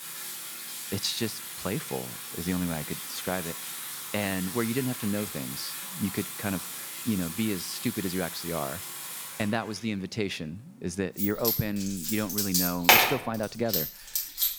um, just playful—is the only way I could describe it. And where you didn't have to know things, you could kind of, you know, be as stupid as you actually are. And that was the invitation: is that you're open, you don't really know. Let's go find out together.